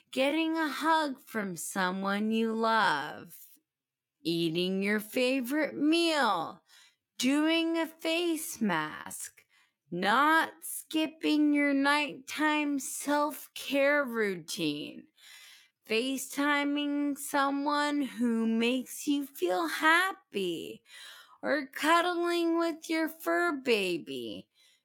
getting a hug from someone you love, eating your favorite meal, doing a face mask, not skipping your nighttime self care routine, FaceTiming someone who makes you feel happy, or cuddling with your fur baby,